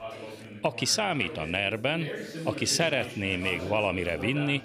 Aki számít a nerben, aki szeretné még valamire vinni,